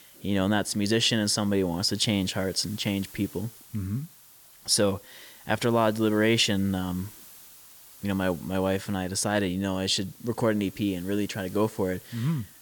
you know, and that's a musician and somebody who wants to change hearts and change people. Mm-hmm. So after a lot of deliberation, um, you know, my, my wife and I decided, you know, I should record an EP and really try to go for it.